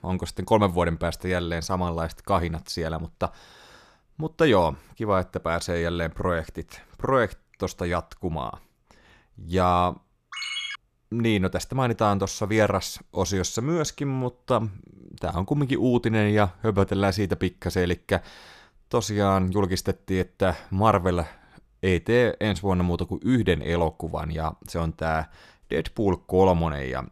onko sitten kolmen vuoden päästä jälleen samanlaiset kahinat siellä, mutta, mutta joo, kiva, että pääsee jälleen projektit, projektosta jatkumaan. Ja niin, no tästä mainitaan tuossa vierasosiossa myöskin, mutta tämä on kumminkin uutinen ja höpötellään siitä pikkasen, eli tosiaan julkistettiin, että Marvel ei tee ensi vuonna muuta kuin yhden elokuvan, ja se on tämä Deadpool 3, ja